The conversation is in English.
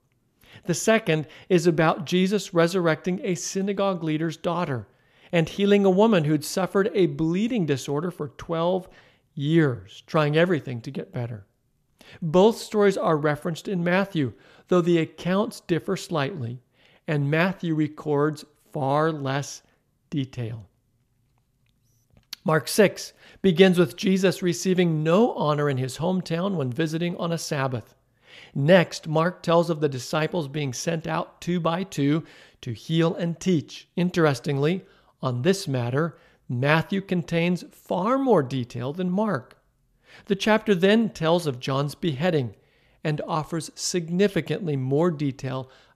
The second is about Jesus resurrecting a synagogue leader's daughter. And healing a woman who'd suffered a bleeding disorder for 12 years, trying everything to get better. Both stories are referenced in Matthew, though the accounts differ slightly, and Matthew records far less detail. Mark 6 begins with Jesus receiving no honor in his hometown when visiting on a Sabbath. Next, Mark tells of the disciples being sent out two by two to heal and teach. Interestingly, on this matter, Matthew contains far more detail than Mark. The chapter then tells of John's beheading and offers significantly more detail